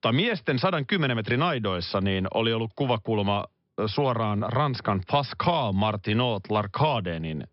miesten 110 metrin aidoissa niin oli ollut kuvakulma suoraan Ranskan Pascal Martinot-Larkadenin